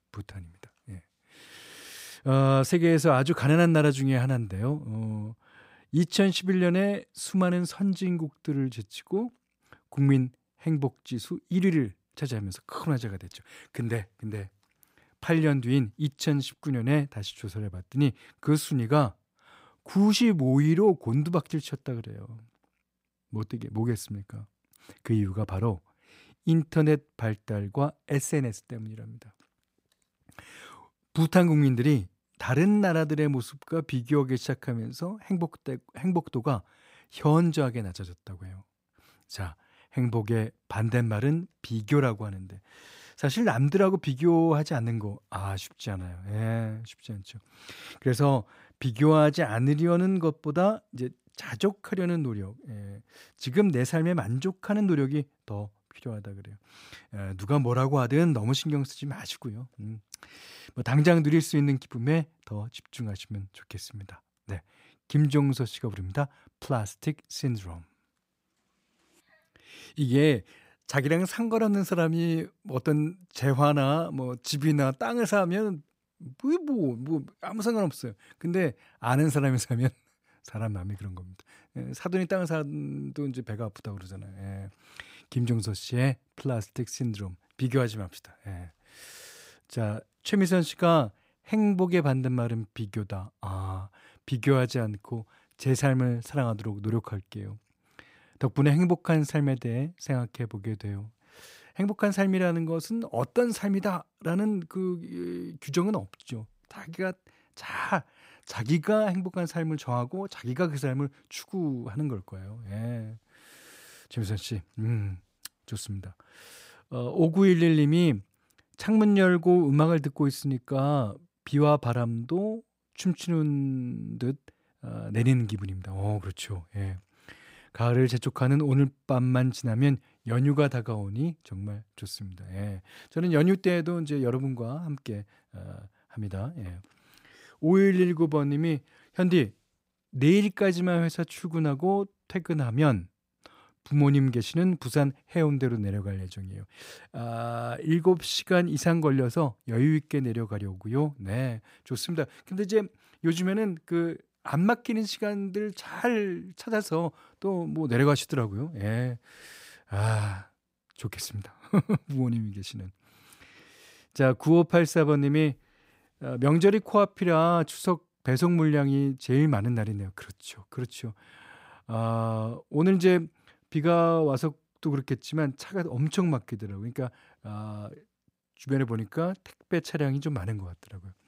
부탄입니다 예. 어, 세계에서 아주 가난한 나라 중에 하나인데요 2011년에 수많은 선진국들을 제치고 국민 행복지수 1위를 차지하면서 큰 화제가 됐죠. 근데, 근데, 8년 뒤인 2019년에 다시 조사를 해봤더니 그 순위가 95위로 곤두박질 쳤다 그래요. 뭐, 되게 뭐겠습니까? 그 이유가 바로 인터넷 발달과 SNS 때문이랍니다. 부탄 국민들이 다른 나라들의 모습과 비교하기 시작하면서 행복 행복도가 현저하게 낮아졌다고 해요. 자, 행복의 반대말은 비교라고 하는데, 사실 남들하고 비교하지 않는 거 아쉽지 않아요. 예, 쉽지 않죠. 그래서 비교하지 않으려는 것보다 이제 자족하려는 노력, 예, 지금 내 삶에 만족하는 노력이 더... 필요하다 그래요. 누가 뭐라고 하든 너무 신경 쓰지 마시고요. 음. 뭐 당장 누릴 수 있는 기쁨에 더 집중하시면 좋겠습니다. 네, 김종서 씨가 부릅니다. 플라스틱 신드롬 이게 자기랑 상관없는 사람이 어떤 재화나 뭐 집이나 땅을 사면 뭐뭐 뭐 아무 상관 없어요. 근데 아는 사람이 사면. 사람, 마음이 그런 겁니다. 사돈이 땅사돈 이제 배가 아프다고 그러잖아요. 예. 김종서 씨의 플라스틱 신드롬. 비교하지 맙시다. 예. 자, 최미선 씨가 행복에 반대말은 비교다. 아, 비교하지 않고 제 삶을 사랑하도록 노력할게요. 덕분에 행복한 삶에 대해 생각해 보게 돼요. 행복한 삶이라는 것은 어떤 삶이다라는 그 규정은 없죠. 자기가... 자, 자기가 행복한 삶을 정하고 자기가 그 삶을 추구하는 걸 거예요. 예. 민선 씨, 음, 좋습니다. 어, 5911님이 창문 열고 음악을 듣고 있으니까 비와 바람도 춤추는 듯 어, 내리는 기분입니다. 오, 어, 그렇죠. 예. 가을을 재촉하는 오늘 밤만 지나면 연휴가 다가오니 정말 좋습니다. 예. 저는 연휴 때에도 이제 여러분과 함께 어, 합니다. 예. 5 1 9번님이 현디, 내일까지만 회사 출근하고 퇴근하면 부모님 계시는 부산 해운대로 내려갈 예정이에요. 아, 7시간 이상 걸려서 여유있게 내려가려고요. 네. 좋습니다. 근데 이제 요즘에는 그안 맡기는 시간들 잘 찾아서 또뭐 내려가시더라고요. 예. 네. 아, 좋겠습니다. 부모님이 계시는. 자, 9584번님이, 명절이 코앞이라 추석 배송 물량이 제일 많은 날이네요. 그렇죠. 그렇죠. 아, 오늘 이제 비가 와서도 그렇겠지만 차가 엄청 막히더라고. 그러니까 아, 주변에 보니까 택배 차량이 좀 많은 것 같더라고요.